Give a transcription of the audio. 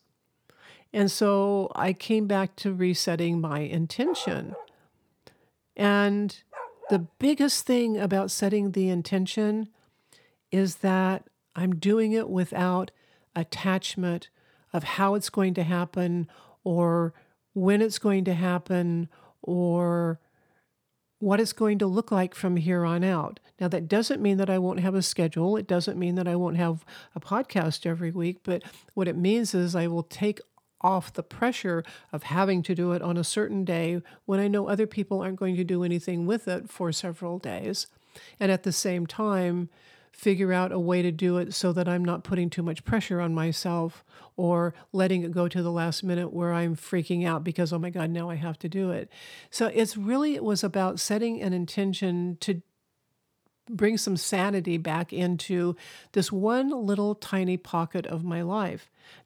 and so i came back to resetting my intention and the biggest thing about setting the intention is that I'm doing it without attachment of how it's going to happen or when it's going to happen or what it's going to look like from here on out. Now, that doesn't mean that I won't have a schedule. It doesn't mean that I won't have a podcast every week. But what it means is I will take off the pressure of having to do it on a certain day when I know other people aren't going to do anything with it for several days. And at the same time, figure out a way to do it so that i'm not putting too much pressure on myself or letting it go to the last minute where i'm freaking out because oh my god now i have to do it so it's really it was about setting an intention to Bring some sanity back into this one little tiny pocket of my life.